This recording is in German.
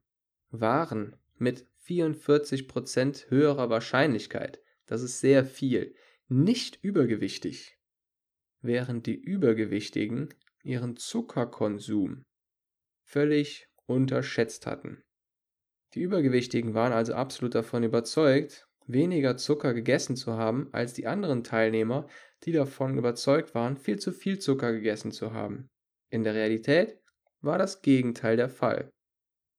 waren mit 44% höherer Wahrscheinlichkeit, das ist sehr viel, nicht übergewichtig, während die Übergewichtigen ihren Zuckerkonsum völlig unterschätzt hatten. Die Übergewichtigen waren also absolut davon überzeugt, weniger Zucker gegessen zu haben als die anderen Teilnehmer, die davon überzeugt waren, viel zu viel Zucker gegessen zu haben. In der Realität war das Gegenteil der Fall.